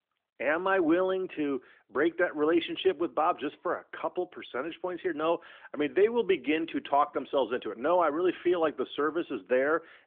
Am I willing to break that relationship with Bob just for a couple percentage points here? No. I mean, they will begin to talk themselves into it. No, I really feel like the service is there